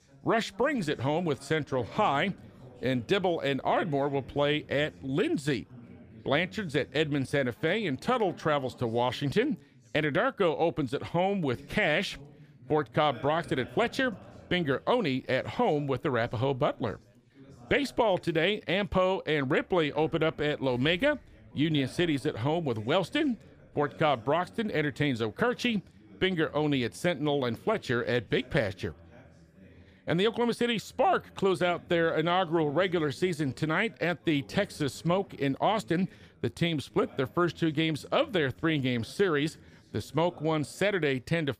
Rush Springs at home with Central High, and Dibble and Ardmore will play at Lindsay. Blanchard's at Edmond Santa Fe, and Tuttle travels to Washington. Anadarko opens at home with Cash, Fort Cobb Broxton at Fletcher, Finger Oni at home with Arapahoe Butler. Baseball today Ampo and Ripley open up at Lomega, Union City's at home with Wellston. Sport Cobb Broxton entertains Okarchi, Binger only at Sentinel, and Fletcher at Big Pasture. And the Oklahoma City Spark close out their inaugural regular season tonight at the Texas Smoke in Austin. The team split their first two games of their three-game series. The Smoke won Saturday 10-5, to